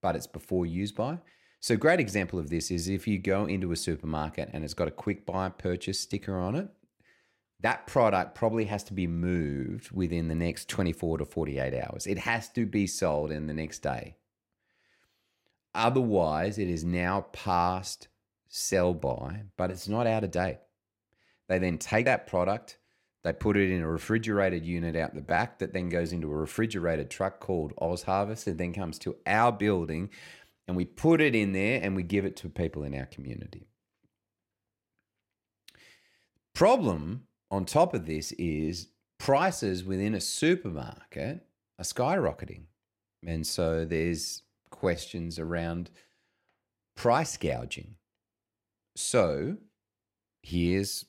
but it's before use by. So, a great example of this is if you go into a supermarket and it's got a quick buy and purchase sticker on it that product probably has to be moved within the next 24 to 48 hours it has to be sold in the next day otherwise it is now past sell by but it's not out of date they then take that product they put it in a refrigerated unit out the back that then goes into a refrigerated truck called Oz Harvest and then comes to our building and we put it in there and we give it to people in our community problem on top of this is prices within a supermarket are skyrocketing. and so there's questions around price gouging. so here's